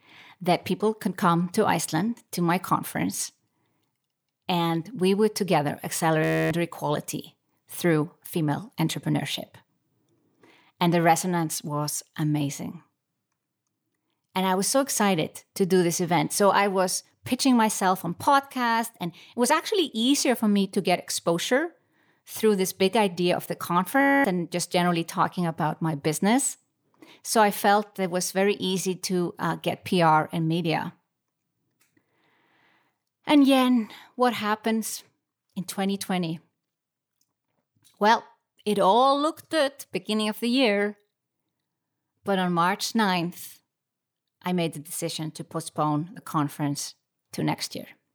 that people could come to Iceland to my conference and we would together accelerate gender equality through female entrepreneurship and the resonance was amazing. And I was so excited to do this event. So I was pitching myself on podcasts and it was actually easier for me to get exposure through this big idea of the conference and just generally talking about my business, so I felt it was very easy to uh, get PR and media. And then what happens in 2020? Well, it all looked good beginning of the year, but on March 9th, I made the decision to postpone the conference to next year,